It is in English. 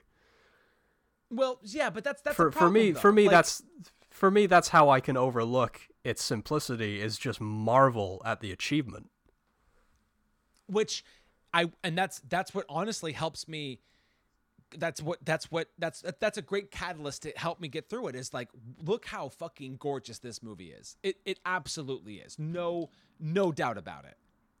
Well, yeah, but that's that's for, for me, for me, like, that's for me that's how I can overlook its simplicity is just marvel at the achievement. Which I and that's that's what honestly helps me that's what that's what that's that's a great catalyst to help me get through it is like look how fucking gorgeous this movie is. It it absolutely is. No, no doubt about it.